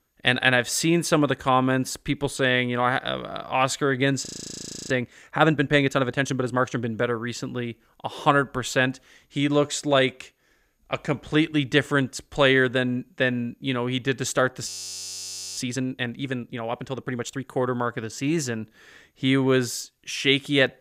and, and I've seen some of the comments, people saying, you know, Oscar again saying, haven't been paying a ton of attention, but has Markstrom been better recently? A hundred percent. He looks like a completely different player than than you know he did to start the season and even you know up until the pretty much three quarter mark of the season he was shaky at